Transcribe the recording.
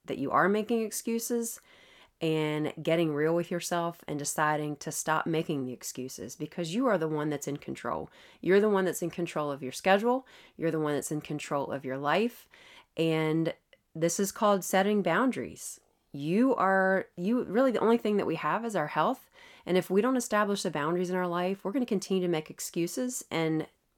that you are making excuses and getting real with yourself and deciding to stop making the excuses because you are the one that's in control. You're the one that's in control of your schedule, you're the one that's in control of your life, and this is called setting boundaries. You are you really the only thing that we have is our health, and if we don't establish the boundaries in our life, we're going to continue to make excuses and